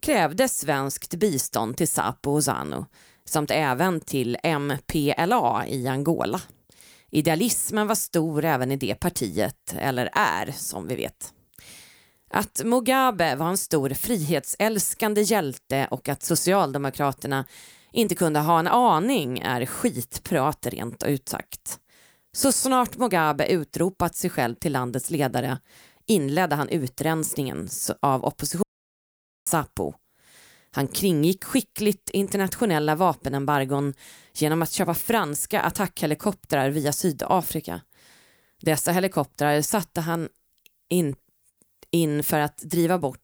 krävde svenskt bistånd till Sapo och ZANU samt även till MPLA i Angola. Idealismen var stor även i det partiet, eller är som vi vet. Att Mugabe var en stor frihetsälskande hjälte och att Socialdemokraterna inte kunde ha en aning är skitprat rent ut Så snart Mugabe utropat sig själv till landets ledare inledde han utrensningen av oppositionspartiet Sapo. Han kringgick skickligt internationella vapenembargon genom att köpa franska attackhelikoptrar via Sydafrika. Dessa helikoptrar satte han in in för att driva